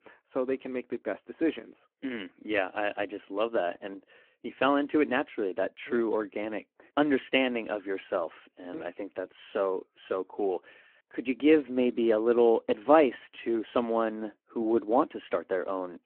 so they can make the best decisions mm, yeah I-, I just love that and you fell into it naturally that true organic understanding of yourself and mm-hmm. i think that's so so cool could you give maybe a little advice to someone who would want to start their own